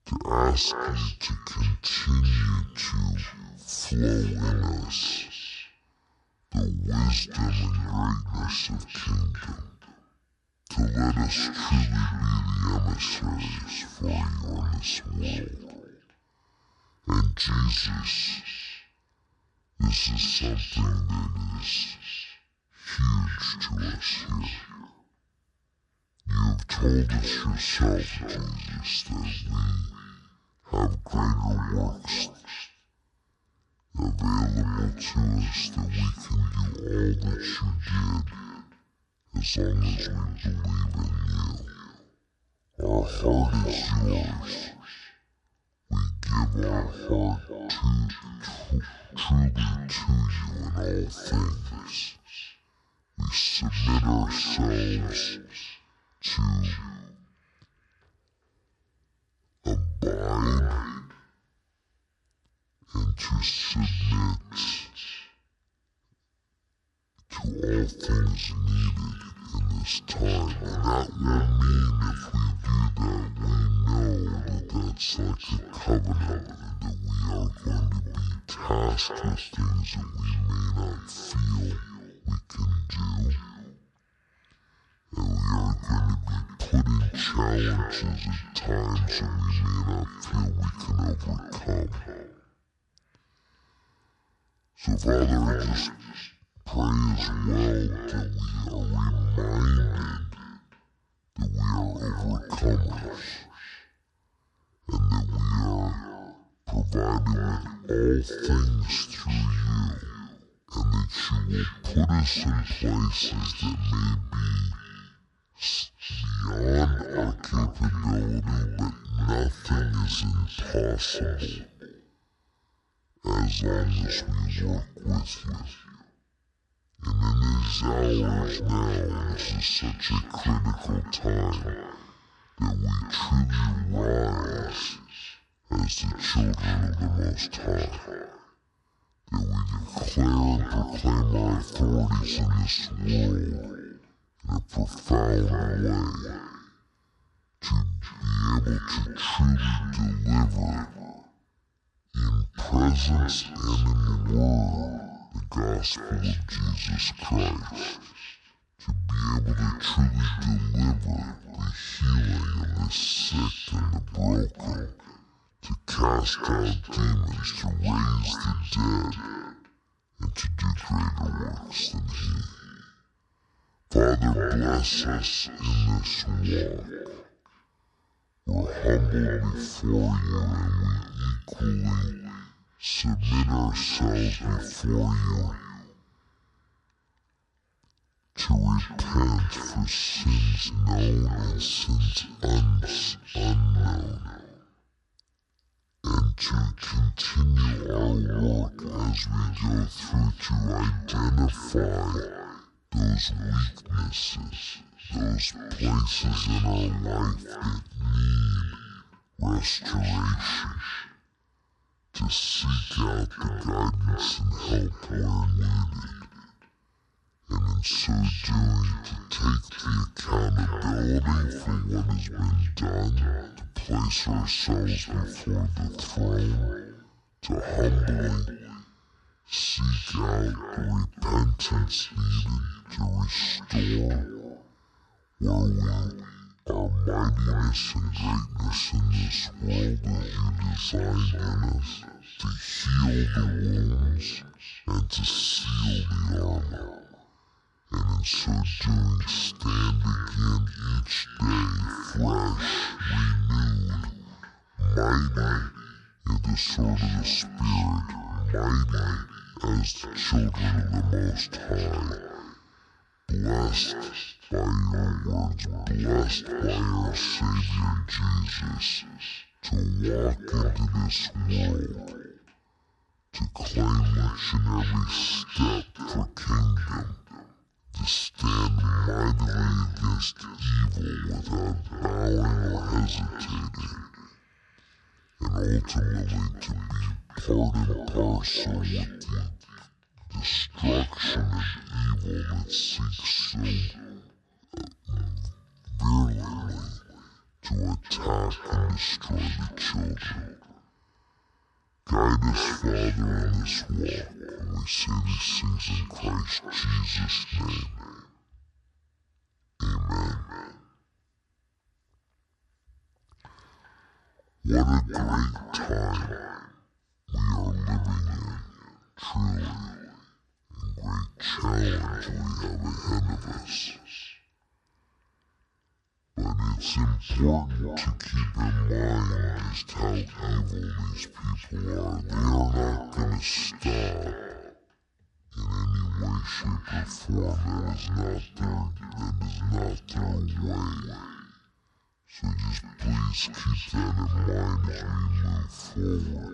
to ask you to continue to flow in us the wisdom and greatness of kingdom, to let us truly be the emissaries for you in this world. And Jesus, this is something that is huge to us here you have told us yourself jesus that we have greater works available to us that we can do all that you did as long as we believe in you our heart is yours we give our heart to, to, truly to you in all things we submit ourselves to abide and to submit to all things needed in this time. And that will mean, if we do that, we know that that's like a covenant, that we are going to be tasked with things that we may not feel we can do. And we are going to be put in challenges at times that we may not feel we can overcome. So, Father, I just pray as well that we are reminded that we are overcomers and that we are provided with all things through you and that you will put us in places that may be. Beyond our capability, but nothing is impossible as long as we work with you. And in these hours now, this is such a critical time that we truly rise as the children of the Most High, that we declare and proclaim our authorities in this world in a profound way to be able to truly deliver in presence and in word the gospel of Jesus Christ, to be able to truly deliver the healing of the sick and the broken, to cast out demons, to raise the dead. And to do greater works than He. Father, bless us in this walk. We're humbled before You, and we equally submit ourselves before You to repent for sins known and sins un- unknown, and to continue our work as we go through to identify those weaknesses, those places in our life that need restoration, to seek out the guidance and help where needed. And in so doing, to take the accountability for what has been done, to place ourselves before the throne, to humbly seek out the repentance needed to restore where we our mightiness and greatness in this world as you designed in us to heal the wounds and to seal the armor. And in so doing, stand again each day, fresh, renewed, mighty in the sword of the Spirit, mighty as the children of the Most High, blessed by your words, blessed by our Savior Jesus. To walk into this world, to claim each and every step for kingdom, to stand mightily against evil without bowing or hesitating, and ultimately to be part and parcel with the destruction of evil that seeks so virulently to attack and destroy the children. Guide us, Father, in this walk, and we say these things in Christ Jesus' name. Amen. What a great time we are living in, truly. And great challenge we have ahead of us. But it's important to keep in mind just how evil these people are. They are not going to stop in any way, shape, or form. That is not their that is not their way. So just please keep that in mind as we move